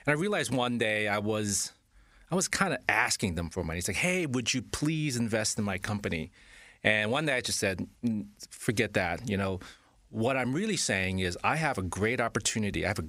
and I realized one day I was, I was kind of asking them for money. It's like, hey, would you please invest in my company? And one day I just said, forget that. You know, what I'm really saying is, I have a great opportunity. I have a